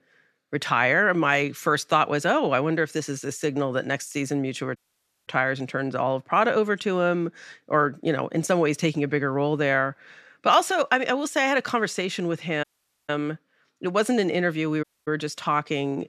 Retire. And my first thought was, oh, I wonder if this is a signal that next season Mutual retires and turns all of Prada over to him, or, you know, in some ways, taking a bigger role there. But also, I, mean, I will say, I had a conversation with him. It wasn't an interview. We were just talking